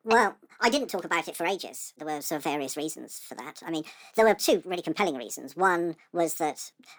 it. Well, I didn't talk about it for ages. There were sort of various reasons for that. I mean, there were two really compelling reasons. One was that